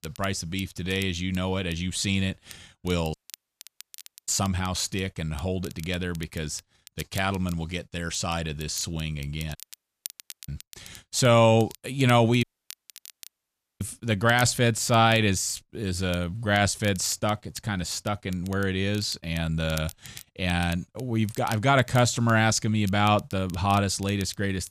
the price of beef today as you know it as you've seen it will somehow stick and hold it together because the cattlemen will get their side of this swing again. So, you know, we've the grass-fed side is is a grass-fed stuck. It's kind of stuck in where it is. And uh and we've got I've got a customer asking me about the hottest, latest, greatest